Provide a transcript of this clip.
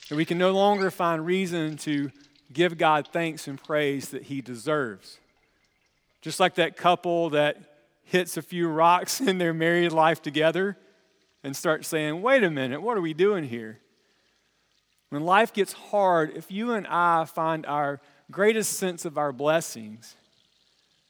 And we can no longer find reason to give God thanks and praise that He deserves. just like that couple that hits a few rocks in their married life together. And start saying, wait a minute, what are we doing here? When life gets hard, if you and I find our greatest sense of our blessings